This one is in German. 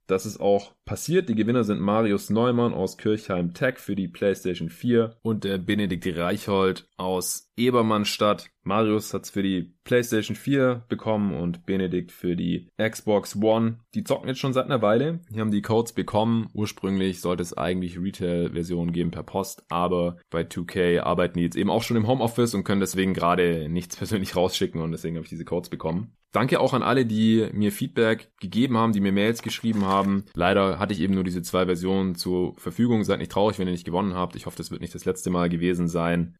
Das ist auch Passiert. Die Gewinner sind Marius Neumann aus Kirchheim Tech für die PlayStation 4 und der Benedikt Reichold aus Ebermannstadt. Marius hat es für die PlayStation 4 bekommen und Benedikt für die Xbox One. Die zocken jetzt schon seit einer Weile. Die haben die Codes bekommen. Ursprünglich sollte es eigentlich Retail-Versionen geben per Post, aber bei 2K arbeiten die jetzt eben auch schon im Homeoffice und können deswegen gerade nichts persönlich rausschicken und deswegen habe ich diese Codes bekommen. Danke auch an alle, die mir Feedback gegeben haben, die mir Mails geschrieben haben. Leider hatte ich eben nur diese zwei Versionen zur Verfügung. Seid nicht traurig, wenn ihr nicht gewonnen habt. Ich hoffe, das wird nicht das letzte Mal gewesen sein.